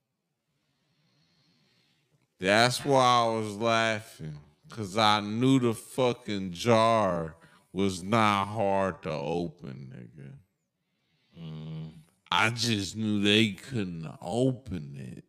That's why I was laughing, because I knew the fucking jar was not hard to open, nigga. Mm-hmm. I just knew they couldn't open it.